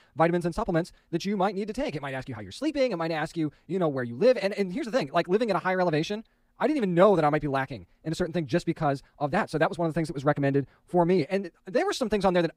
vitamins and supplements that you might need to take it might ask you how you're sleeping it might ask you you know where you live and and here's the thing like living at a higher elevation i didn't even know that i might be lacking in a certain thing just because of that so that was one of the things that was recommended for me and it, there were some things on there that